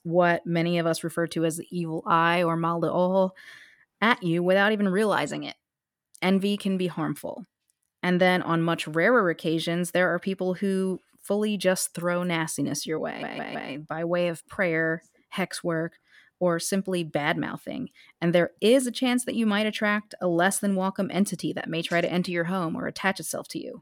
what many of us refer to as the evil eye or mal de ojo at you without even realizing it. Envy can be harmful. And then, on much rarer occasions, there are people who fully just throw nastiness your way by way of prayer, hex work, or simply bad mouthing. And there is a chance that you might attract a less than welcome entity that may try to enter your home or attach itself to you.